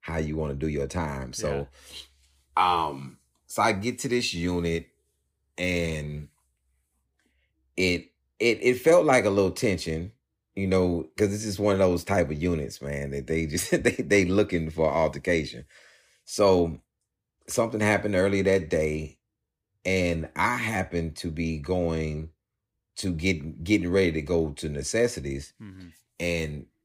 how you want to do your time so yeah. um so i get to this unit and it it, it felt like a little tension you know because this is one of those type of units man that they just they they looking for altercation so something happened earlier that day and I happened to be going to get getting ready to go to necessities mm-hmm.